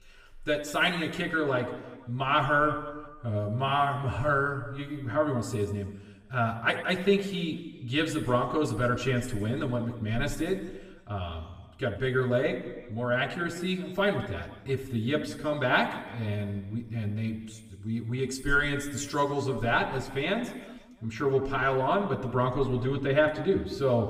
that signing a kicker like Maher, uh, Maher, Maher you, however you want to say his name, uh, I I think he gives the Broncos a better chance to win than what McManus did. Um, got a bigger leg, more accuracy. I'm fine with that. If the Yips come back and we and they we we experience the struggles of that as fans. I'm sure we'll pile on, but the Broncos will do what they have to do. So, uh,